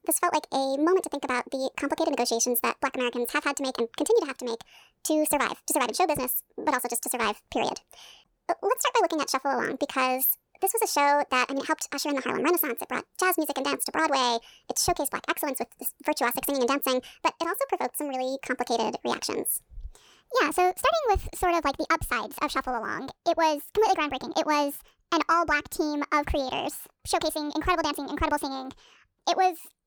this felt like a moment to think about the complicated negotiations that Black Americans have had to make and continue to have to make to survive, to survive in show business, but also just to survive, period. Let's start by looking at Shuffle Along because this was a show that, I mean, it helped usher in the Harlem Renaissance, it brought jazz music and dance to Broadway. It showcased black excellence with this virtuosic singing and dancing, but it also provoked some really complicated reactions. Yeah. So, starting with sort of like the upsides of Shuffle Along, it was completely groundbreaking. It was an all black team of creators showcasing incredible dancing, incredible singing. It was.